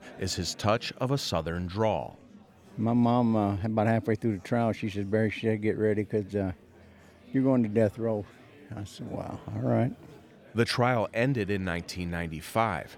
is his touch of a southern drawl. my mom uh, about halfway through the trial she says barry should get ready because. Uh... You're going to death row. I said, wow, well, all right. The trial ended in 1995